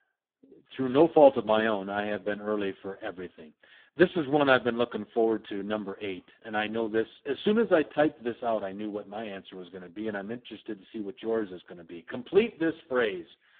through no fault of my own, I have been early for everything. This is one I've been looking forward to, number eight. And I know this as soon as I typed this out, I knew what my answer was going to be, and I'm interested to see what yours is gonna be. Complete this phrase.